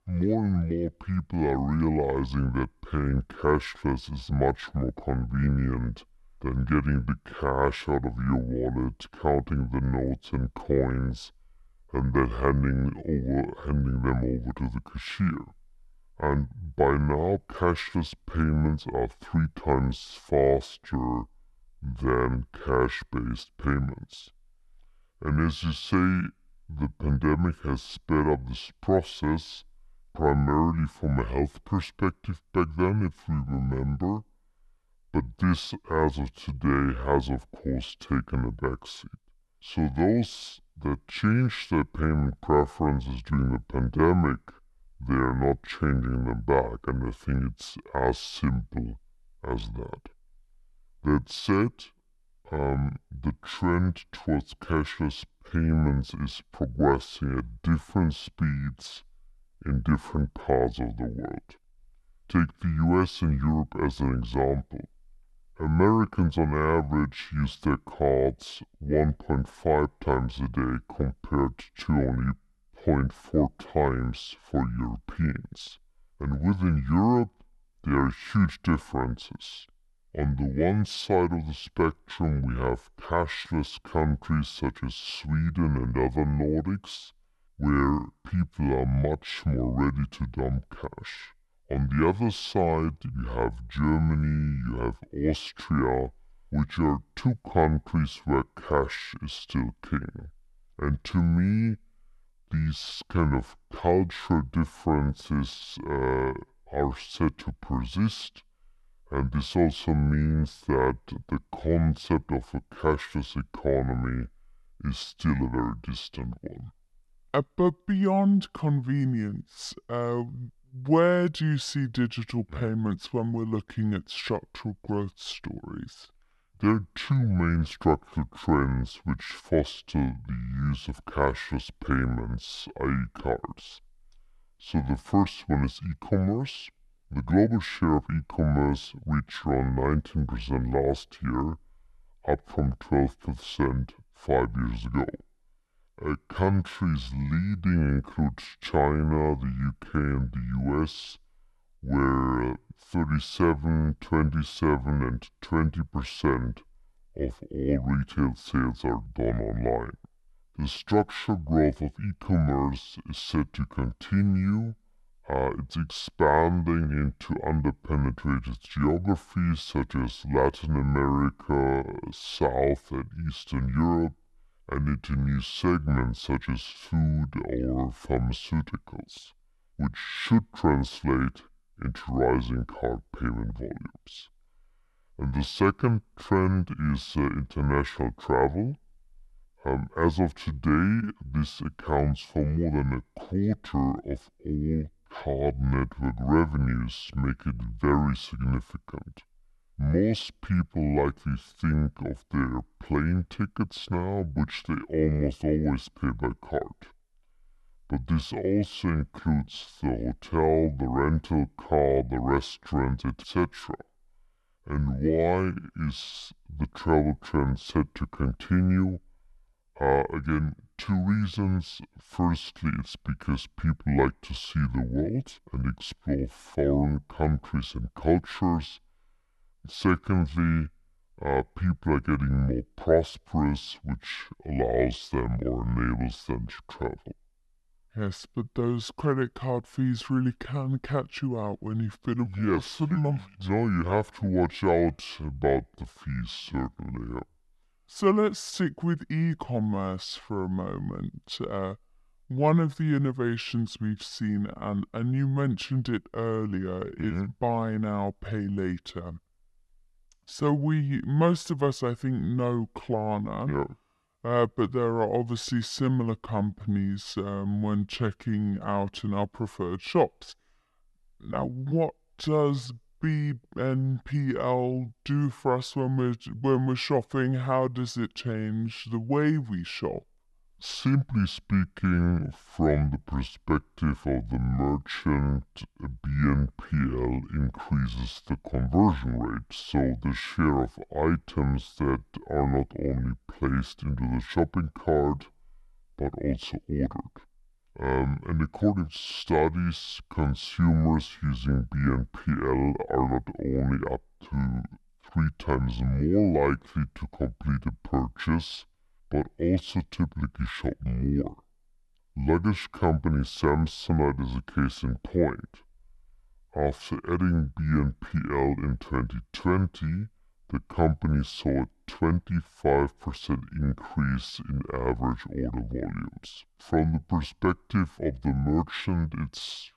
more and more people are realizing that paying cashless is much more convenient than getting the cash out of your wallet counting the notes and coins and then handing, over, handing them over to the cashier and by now cashless payments are three times faster than cash-based payments and as you say the pandemic has sped up this process primarily from a health perspective back then if we remember but this, as of today, has of course taken a backseat. So, those that changed their payment preferences during the pandemic, they are not changing them back. And I think it's as simple as that. That said, um, the trend towards cashless payments is progressing at different speeds in different parts of the world. Take the US and Europe as an example. Americans, on average, use their cards 1.5 times a day compared to only 0.4 times for Europeans. And within Europe, there are huge differences. On the one side of the spectrum, we have cashless countries such as Sweden and other Nordics, where people are much more ready to dump cash. On the other side, you have Germany, you have Austria, which are two countries where cash is still king. And to me, these kind of cultural differences uh, are set to persist. And this also means that the concept of a cashless economy is still a very distant one. Uh, but beyond convenience, uh, where do you see digital payments when we're looking at structural growth stories? there are two main structural trends which foster the use of cashless payments, i.e. cards. so the first one is e-commerce. the global share of e-commerce reached around 19% last year, up from 12% five years ago. Uh, countries leading include china, the uk and the us, where 37, 27 and 20% of all retail sales are done online. The structural growth of e-commerce is set to continue. Uh, it's expanding into underpenetrated geographies such as Latin America, South and Eastern Europe, and into new segments such as food or pharmaceuticals, which should translate into rising card payment volumes. And the second trend is uh, international travel. Um, as of today, this accounts for more than a quarter of all card network revenues make it very significant. Most people likely think of their plane tickets now, which they almost always pay by card. But this also includes the hotel, the rental car, the restaurants, etc. And why is the travel trend set to continue? Uh, again, two reasons. Firstly, it's because people like to see the world and explore foreign countries and cultures. Secondly, uh, people are getting more prosperous, which allows them or enables them to travel. Yes, but those credit card fees really can catch you out when you've been a. for yes. No, you have to watch out about the fees, certainly. Yeah. So let's stick with e-commerce for a moment. Uh, one of the innovations we've seen, and, and you mentioned it earlier, mm-hmm. is buy now, pay later. So we, most of us, I think, know Klarna, yeah. uh, but there are obviously similar companies um, when checking out in our preferred shops. Now, what does BNPL do for us when we're, when we're shopping? How does it change the way we shop? Simply speaking, from the perspective of the merchant, BNPL increases the conversion rate, so the share of items that are not only placed into the shopping cart, but also ordered. Um, and according to studies, consumers using BNPL are not only up to three times more likely to complete a purchase, but also typically shop more. Luggage company Samsonite is a case in point. After adding BNPL in 2020, the company saw a 25% increase in average order volumes. From the perspective of the merchant, it's